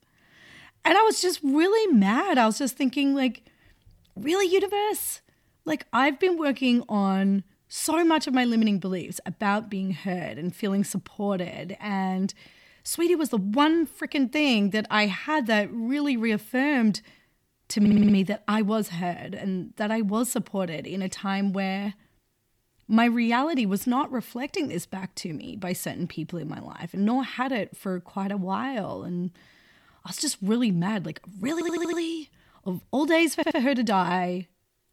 And I was just really mad. I was just thinking, like, really, universe? Like, I've been working on so much of my limiting beliefs about being heard and feeling supported. And sweetie was the one freaking thing that I had that really reaffirmed to me that I was heard and that I was supported in a time where my reality was not reflecting this back to me by certain people in my life and nor had it for quite a while and i was just really mad like really of all days for her to die